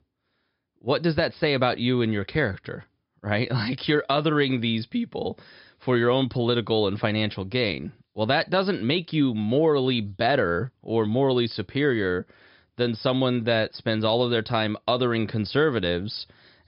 what does that say about you and your character right like you're othering these people for your own political and financial gain well that doesn't make you morally better or morally superior than someone that spends all of their time othering conservatives